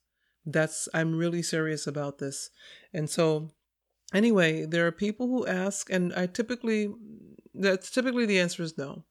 that's I'm really serious about this, and so anyway, there are people who ask, and I typically that's typically the answer is no,